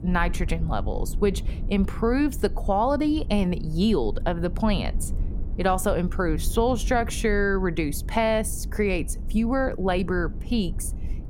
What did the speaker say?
nitrogen levels, which improves the quality and yield of the plants. It also improves soil structure, reduces pests, creates fewer labor peaks,